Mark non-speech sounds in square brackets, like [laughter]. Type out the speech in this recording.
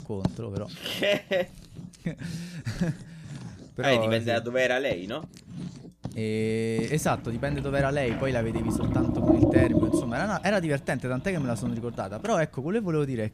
contro, però. Che. [ride] Però, eh, dipende eh sì. da dove era lei, no? E... Esatto, dipende da dove era lei Poi la vedevi soltanto con il termico Insomma, era, una... era divertente Tant'è che me la sono ricordata Però ecco, quello che volevo dire è